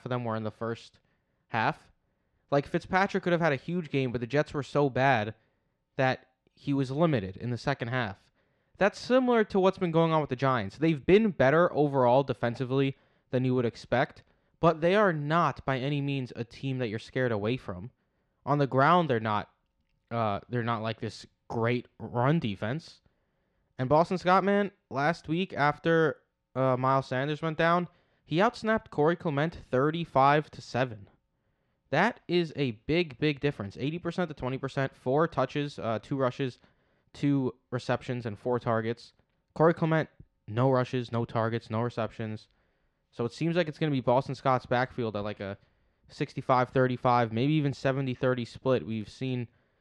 of them were in the first half. Like, Fitzpatrick could have had a huge game, but the Jets were so bad that he was limited in the second half. That's similar to what's been going on with the Giants. They've been better overall defensively than you would expect, but they are not by any means a team that you're scared away from. On the ground, they're not—they're uh, not like this great run defense. And Boston Scott, man, last week after uh, Miles Sanders went down, he outsnapped Corey Clement thirty-five to seven. That is a big, big difference—eighty percent to twenty percent, four touches, uh, two rushes. Two receptions and four targets. Corey Clement, no rushes, no targets, no receptions. So it seems like it's going to be Boston Scott's backfield at like a 65 35, maybe even 70 30 split. We've seen